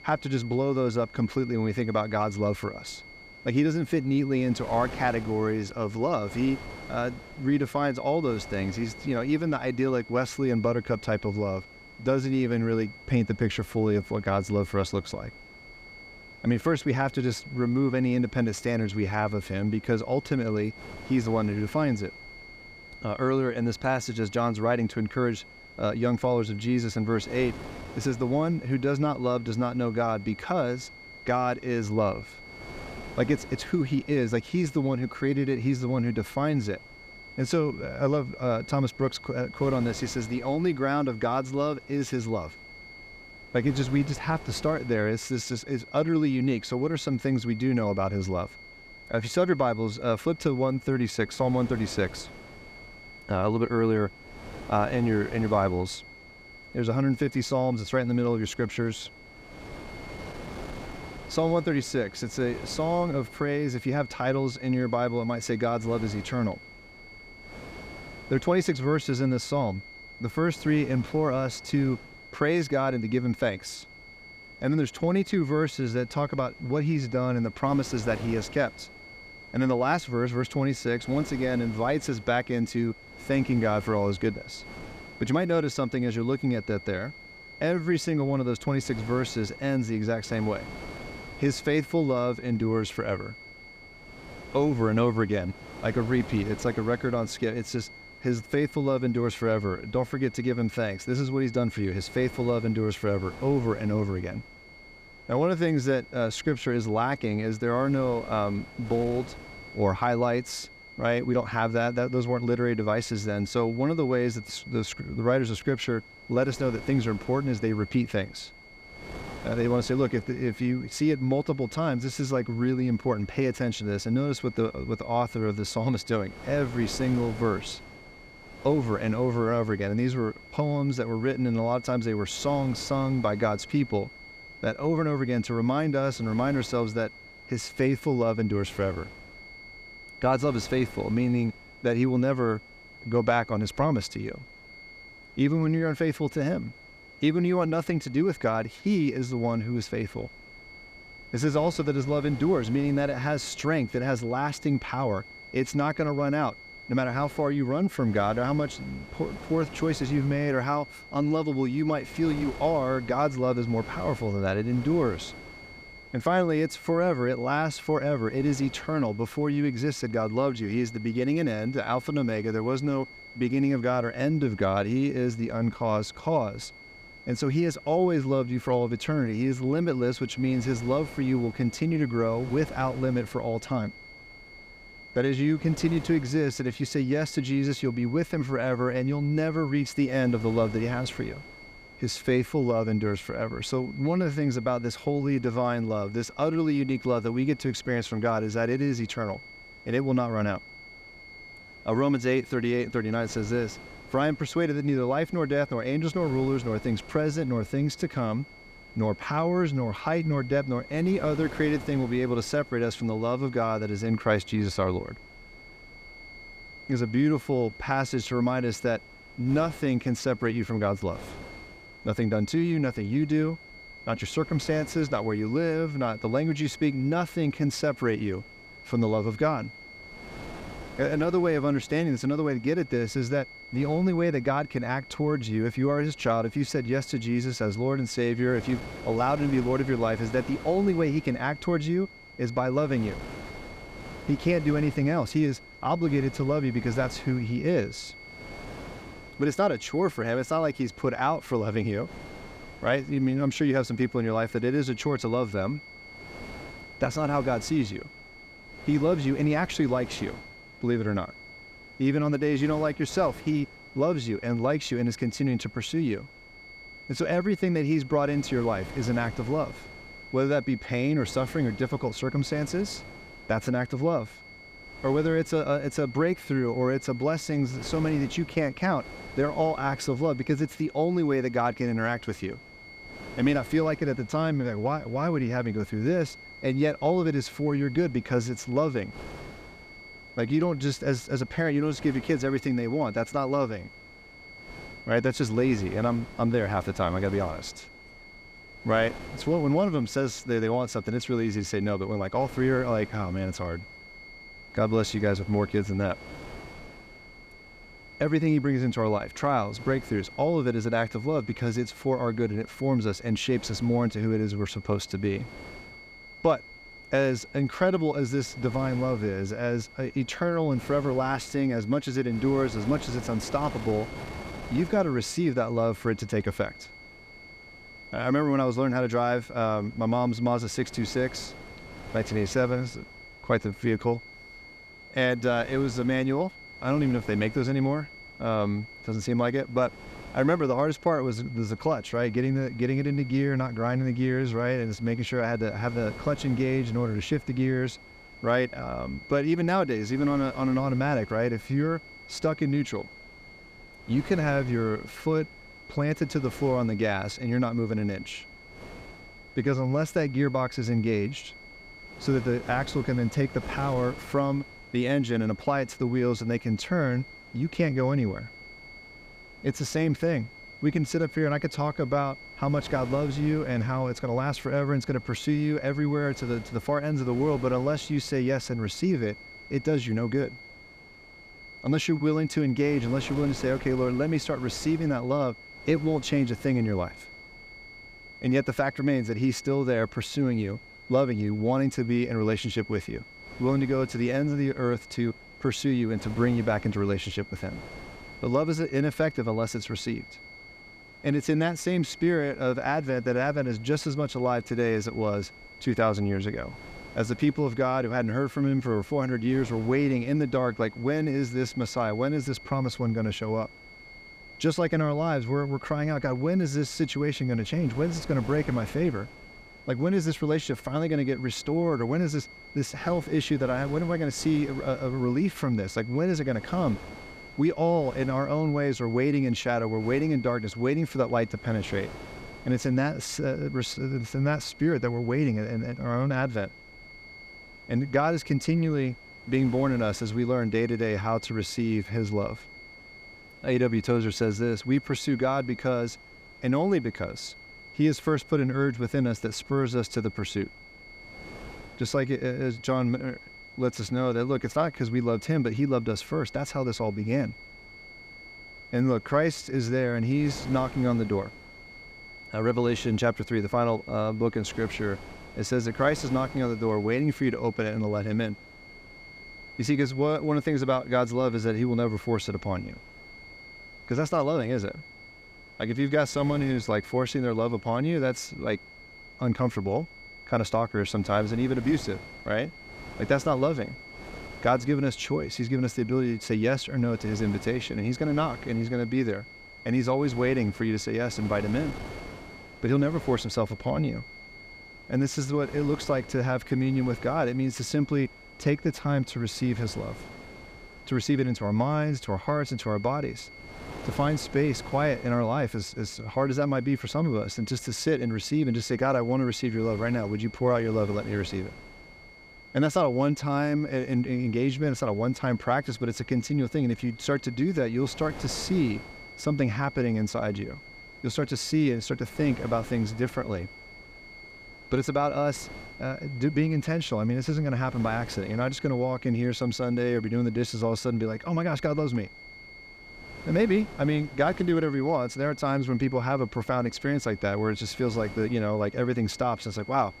have to just blow those up completely when we think about God's love for us. Like He doesn't fit neatly into our categories of love. He uh redefines all those things. He's, you know, even the idyllic Wesley and buttercup type of love doesn't even really paint the picture fully of what God's love for us looks like. I mean, first we have to just remove any independent standards we have of him because ultimately he's the one who defines it. Uh, earlier in this passage as John's writing to encourage uh, young followers of Jesus in verse eight, it says, The one who does not love does not know God because God is love. Like it's, it's who he is. Like he's the one who created it. He's the one who defines it. And so uh, I love uh, Thomas Brooks' qu- quote on this. He says the only ground of God's love is His love. Like it just we just have to start there. It's this is utterly unique. So what are some things we do know about His love? Uh, if you still have your Bibles, uh, flip to one thirty-six. Psalm one thirty-six. Uh, a little bit earlier uh, in your in your Bibles. There's one hundred and fifty Psalms. It's right in the middle of your scriptures. Psalm 136. It's a song of praise. If you have titles in your Bible, it might say God's love is eternal. There are 26 verses in this psalm. The first 3 implore us to praise God and to give him thanks. And then there's 22 verses that talk about what he's done and the promises that he has kept. And then the last verse, verse 26, once again invites us back into thanking God for all his goodness. But you might notice something as you're looking at that there. Every single one of those 26 verses ends the exact same way. His faithful love endures forever. Over and over again, like a repeat, it's like a record on skip. It's just His faithful love endures forever. Don't forget to give Him thanks. This is what He's done for you. His faithful love endures forever. Over and over again. Now, one of the things that uh, Scripture is lacking is there are no um, bold or highlights, right? We don't have that. That those weren't literary devices then. So, one of the ways that the, the, the writers of Scripture let us know that things are important is they repeat things. Uh, they want to say look if, the, if you see it multiple times this is like really important pay attention to this and notice what the, what the author of the psalm is doing every single verse over and over and over again and these were poems that were written and a lot of times they were songs sung by god's people that over and over again to remind us and remind ourselves that his faithful love endures forever god's love is faithful meaning that he will never go back on his promise to you even when you are unfaithful to him even when you want nothing to do with God, He is the one who is faithful. This is also that His love endures, meaning that it has strength, it has lasting power. It's not going to run out, no matter how far you run from God, or how much poor choices you've made, or how unlovable you might feel you are. God's love is more powerful than that; it endures. And finally, it's forever. It lasts forever. It is eternal. Before you existed, God loved you. He is the beginning and end, the Alpha and Omega. There was no beginning of God or end of God. He is the uncaused cause. And so, he has always loved you for all of eternity. He is limitless, which means his love for you will continue to grow without limit for all time. That is, you continue to exist, and if you say yes to Jesus, you'll be with him forever, and you'll never reach the end of the love that he has for you. His faithful love endures forever. So, one of the things about this holy, divine love, this utterly unique love that we get to experience from God, is that it is eternal and it will not run out. Uh, Romans 8 38 and 39 says this. For I am persuaded that neither life nor death, nor angels nor rulers, nor things present, nor things to come, nor powers, nor height, nor depth, nor any other created thing will be able to separate us from the love of God that is in Christ Jesus our Lord. It's a beautiful passage to remind us that nothing can separate you from God's love. Nothing done to you, nothing you do, not your circumstances, not where you live, not the language you speak, nothing can separate you from the love of God. Another way of understanding this, another way to get at this is that the only way that God can act towards you, if you are his child, if you said yes to Jesus as Lord and Savior, if you've allowed him to be Lord of your life, is that the only way he can act towards you is by loving you. He can't do anything else. He is obligated to love you because that's who he is. But it's not a chore for him. It's not like he's put out for loving you, right? I mean, I'm sure you have some people in your life that it is a chore to love them. That's not how God sees you. He loves you and he actually likes you believe it or not. Even on the days you don't like yourself, he loves you and likes you and is continuing to pursue you. And so everything that he's brought into your life is an act of love. Whether that be pain or suffering or difficult circumstances, that's an act of love. Or whether it's a, a, it's a breakthrough or it's a blessing, so many that you can't count, they're all acts of love because it's the only way that God can interact with you. It may not feel like it at the time. like why, why would he have me go through this? And yet all of it is for your good because it's loving. Like you don't just as as a parent, you don't just give your kids everything they want. That's not loving, right? That's just lazy. And I'm I'm there half the time. I gotta be honest, right? It's when one of them says they, they want something. It's really easy to say no. But when like all three are like, oh man, it's hard. God bless you guys with more kids than that. Everything he brings into our life, trials, breakthroughs, all of it is an act of love because it's for our good and it forms us and shapes us more into who it is we're supposed to be. But as incredible as this divine love is as eternal and forever-lasting as much as it endures as much as it's unstoppable you've got to receive that love for it to take effect i remember when i was learning how to drive um, my mom's mazda 626 1987 is quite the vehicle and uh, it was a manual i don't even know if they make those anymore um, doesn't seem like it but I remember the hardest part was, was the clutch, right? Getting, the, getting it into gear, not grinding the gears, right? And just making sure I had to have the clutch engaged in order to shift the gears, right? Um, but even nowadays, even on, a, on an automatic, right? If you're stuck in neutral, you can have your foot planted to the floor on the gas and you're not moving an inch. Because unless that gearbox is engaged so that the axle can then take the power from the engine and apply it to the wheels and they can turn, you can't go anywhere. It's the same thing. We can sit up here and I could talk about how much God loves you and how it's going to last forever and it's going to pursue you everywhere to the, to the far ends of the world. But unless you say yes and receive it, it does you no good. Unless you're willing to engage, unless you're willing to say, okay, Lord, let me start receiving that love, it won't change a thing in your life. And yet the fact remains that He's still there pursuing you, loving you, wanting to be in relationship with you, willing to go to the ends of the earth to pursue you and to bring you back into relationship with Him. But love is ineffective unless it's received, and it's in that same spirit of Advent that Advent is just as much alive today as it was two thousand years ago. As the people of God who hadn't heard from Him for four hundred years were waiting in the dark, like when is this Messiah? When is this promised one going to show up? Just like in our lives, we're we're crying out, God, when is this situation going to change? When is this going to break in my favor? Like when is this relationship finally going to get restored, or when is this this health issue that I have, when am I going to see a, a relief from this? Like when is it going to come? We all in our own ways are waiting in shadow we're waiting in darkness waiting for that light to penetrate and it's in that uh, it's in that spirit that we're waiting in, in, in our own advent. And God is continually being born in us as we learn day to day how to receive his love. A.W. Tozer says this, "We pursue God because and only because he has first put an urge within us that spurs us to the pursuit." Just like as John Lets us know that look, it's not because we loved him, but he loved us first. That's how this all began. And look, Christ is there, and he's knocking on the door. Uh, Revelation chapter three, the final uh, book in scripture, it says that Christ is knocking on the door, waiting for you to open it and to let him in. You see, because one of the things about God's love is that He will never force it upon you, because that's not loving, is it? Like if you've got someone who's like forcing their love upon you, that's like uncomfortable, kind of stalker sometimes, and even abusive, right? Like that's not loving. God's given us choice. He's given us the ability to say yes or no to His invitation, and He's going to knock, and He's going to be there, and He's always waiting for you to say yes and invite Him in. But He'll never force Himself upon you. And this is what it looks like to have communion with God. It means to simply take the time to receive His love, to receive it into our minds, to our hearts, into our bodies, to find space, quiet in our life, as, as hard as that might be for some of us, and just to sit and receive, and just say, God, I want to receive Your love right now. Would You pour out Your love and let me receive it? and that's not a one-time engagement it's not a one-time practice but it's a continual thing and if you start to do that you'll start to see something happening inside you you'll start to see and start to think about things differently but it's about us uh, being intentional i mean this isn't going to happen by accident you're not just going to walk in here some sunday or be doing the dishes all of a sudden and be like oh my gosh god loves me and maybe i mean god can do whatever he wants there are times when people have a profound experience like that where it just feels like the you know like everything stops and it's like wow